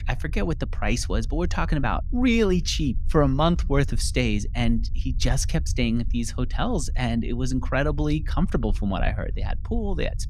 I forget what the price was, but we're talking about really cheap for a month worth of stays. And he just kept staying at these hotels. And it was incredibly comfortable from what I heard. They had pool, they had